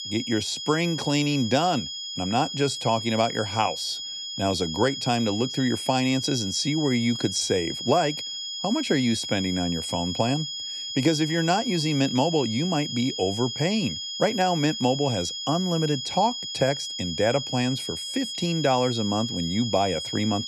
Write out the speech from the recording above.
Get your spring cleaning done. And I'm not just talking about your house. Now is a great time to look through your finances and see where you could save. Like, how much are you spending on your phone plan? Because if you're not using Mint Mobile, you might be overpaying. Right now, Mint Mobile has unlimited talk, text, and data plans for $15 a month when you buy a three